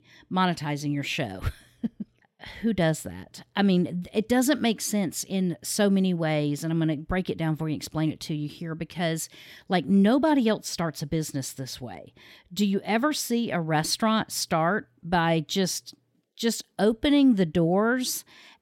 monetizing your show. who does that i mean it doesn't make sense in so many ways and i'm going to break it down for you explain it to you here because like nobody else starts a business this way do you ever see a restaurant start by just just opening the doors